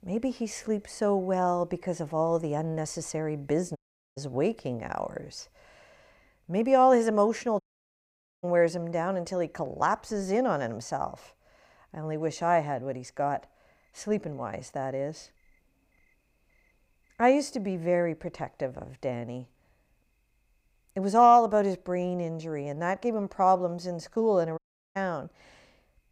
Maybe he sleeps so well because of all the unnecessary business his waking hours. Maybe all his emotional to-and-froing wears him down until he collapses in on himself. I only wish I had what he's got. Sleeping wise, that is. I used to be very protective of Danny. It was all about his brain injury, and that gave him problems in school and around town.